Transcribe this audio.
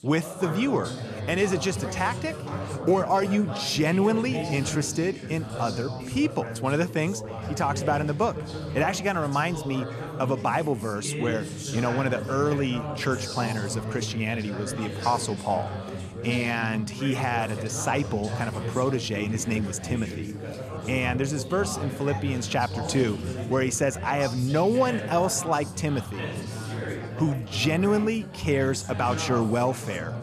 with the viewer? And is it just a tactic? Or are you genuinely interested in other people? It's one of the things he talks about in the book. It actually kind of reminds me of a Bible verse where, you know, one of the early church planners of Christianity was the Apostle Paul. And he had a disciple, kind of a protege, and his name was Timothy. And there's this verse in Philippians chapter two where he says, I have no one else like Timothy who genuinely cares about your welfare.